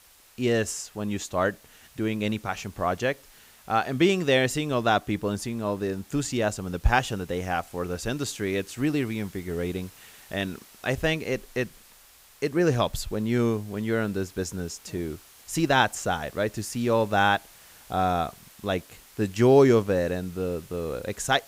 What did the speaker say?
is when you start doing any passion project uh, and being there, seeing all that people, and seeing all the enthusiasm and the passion that they have for this industry, it's really reinvigorating, and I think it it, it really helps when you when you're in this business to see that side, right? To see all that, uh, like the joy of it and the, the